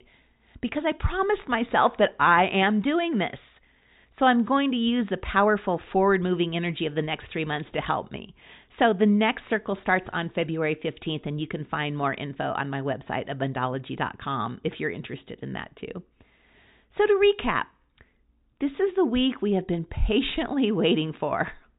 because I promised myself that I am doing this. So, I'm going to use the powerful forward moving energy of the next three months to help me. So, the next circle starts on February 15th, and you can find more info on my website abundology.com if you're interested in that too. So, to recap, this is the week we have been patiently waiting for.